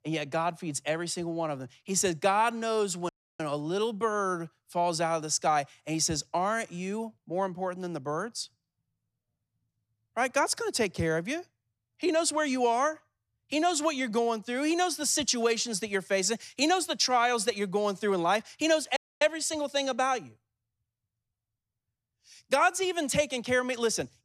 and yet god feeds every single one of them he says god knows when a little bird falls out of the sky and he says aren't you more important than the birds right god's going to take care of you he knows where you are he knows what you're going through he knows the situations that you're facing he knows the trials that you're going through in life he knows every single thing about you god's even taken care of me listen